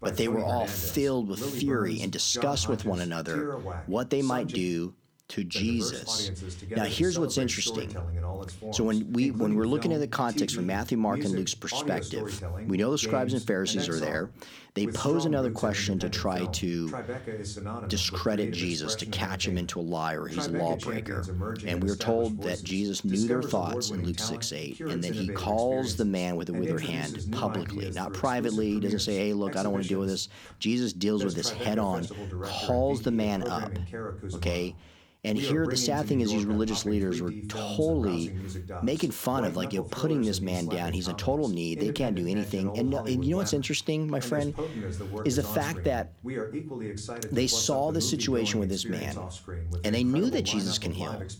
But they were all filled with fury and discussed with one another what they might do to Jesus. Now, here's what's interesting. So, when, we, when we're looking at the context from Matthew, Mark, and Luke's perspective, we know the scribes and Pharisees are there. They pose another question to try to discredit Jesus, to catch him into a lie, or he's a lawbreaker. And we are told that Jesus knew their thoughts in Luke 6 8. And then he calls the man with a wither hand publicly, not privately. He doesn't say, hey, look, I don't want to deal with this. Jesus deals with this head on, calls the man up. Okay. And here, the sad thing is these religious leaders were totally making fun of, like, you know, putting this man down. He's in total need. They can't do anything. And, and you know what's interesting, my friend, is the fact that they saw the situation with this man and they knew that Jesus can heal